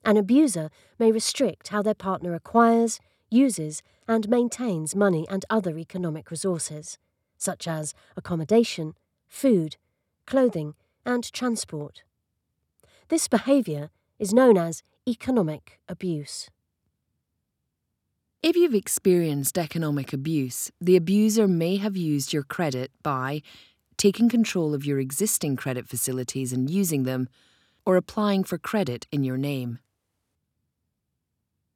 An abuser may restrict how their partner acquires, uses, and maintains money and other economic resources, such as accommodation, food. Clothing and transport. This behaviour is known as economic abuse. If you've experienced economic abuse, the abuser may have used your credit by taking control of your existing credit facilities and using them or applying for credit in your name.